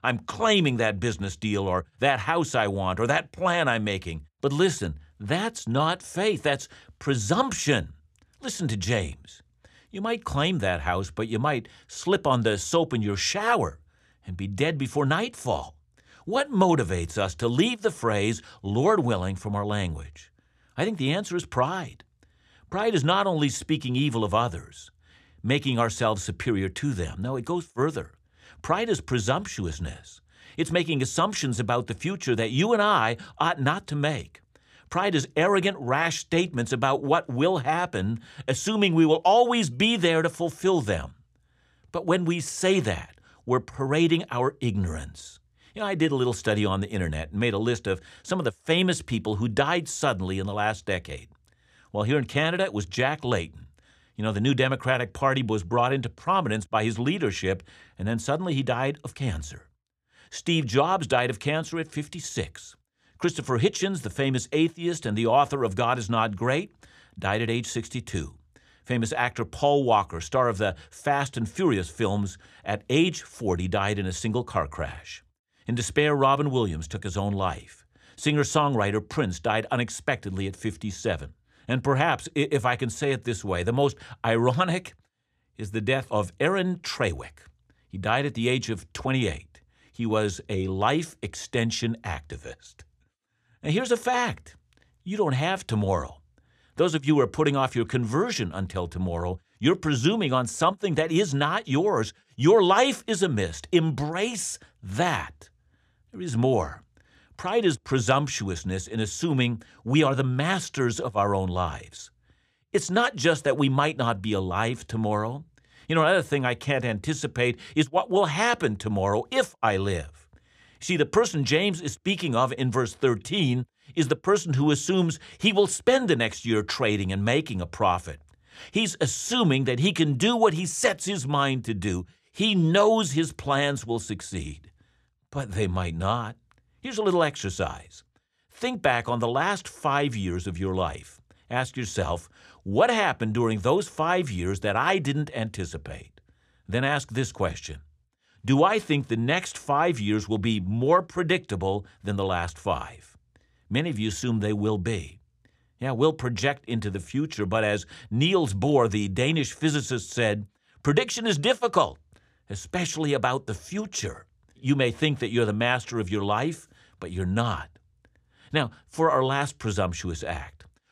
I'm claiming that business deal or that house I want or that plan I'm making. But listen... That's not faith. That's presumption. Listen to James. You might claim that house, but you might slip on the soap in your shower and be dead before nightfall. What motivates us to leave the phrase, Lord willing, from our language? I think the answer is pride. Pride is not only speaking evil of others, making ourselves superior to them. No, it goes further. Pride is presumptuousness, it's making assumptions about the future that you and I ought not to make pride is arrogant rash statements about what will happen assuming we will always be there to fulfill them but when we say that we're parading our ignorance. You know, i did a little study on the internet and made a list of some of the famous people who died suddenly in the last decade well here in canada it was jack layton you know the new democratic party was brought into prominence by his leadership and then suddenly he died of cancer steve jobs died of cancer at fifty six. Christopher Hitchens the famous atheist and the author of God is not great died at age 62 famous actor Paul Walker star of the Fast and Furious films at age 40 died in a single car crash in despair Robin Williams took his own life singer-songwriter Prince died unexpectedly at 57 and perhaps if i can say it this way the most ironic is the death of Aaron Trewick he died at the age of 28 he was a life extension activist and here's a fact. You don't have tomorrow. Those of you who are putting off your conversion until tomorrow, you're presuming on something that is not yours. Your life is a mist. Embrace that. There is more. Pride is presumptuousness in assuming we are the masters of our own lives. It's not just that we might not be alive tomorrow. You know, another thing I can't anticipate is what will happen tomorrow if I live. See, the person James is speaking of in verse 13 is the person who assumes he will spend the next year trading and making a profit. He's assuming that he can do what he sets his mind to do. He knows his plans will succeed. But they might not. Here's a little exercise Think back on the last five years of your life. Ask yourself, what happened during those five years that I didn't anticipate? Then ask this question. Do I think the next five years will be more predictable than the last five? Many of you assume they will be. Yeah, we'll project into the future, but as Niels Bohr, the Danish physicist, said, prediction is difficult, especially about the future. You may think that you're the master of your life, but you're not. Now, for our last presumptuous act,